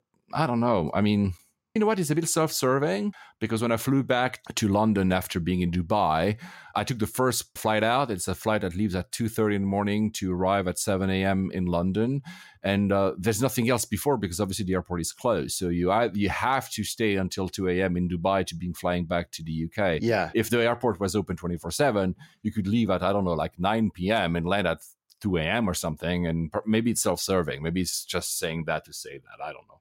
I don't know. I mean. You know what? It's a bit self-serving because when I flew back to London after being in Dubai, I took the first flight out. It's a flight that leaves at two thirty in the morning to arrive at seven a.m. in London, and uh, there's nothing else before because obviously the airport is closed. So you you have to stay until two a.m. in Dubai to be flying back to the UK. Yeah. If the airport was open twenty four seven, you could leave at I don't know, like nine p.m. and land at two a.m. or something. And maybe it's self-serving. Maybe it's just saying that to say that I don't know.